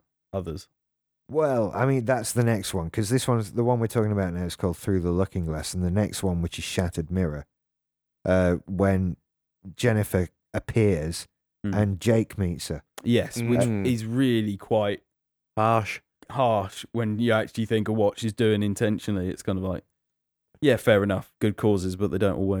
others well, I mean that's the next one because this one's the one we're talking about now is called Through the Looking Glass, and the next one, which is Shattered Mirror, uh, when Jennifer appears mm. and Jake meets her. Yes, which mm. is really quite harsh. Harsh when you actually think of what she's doing intentionally. It's kind of like, yeah, fair enough, good causes, but they don't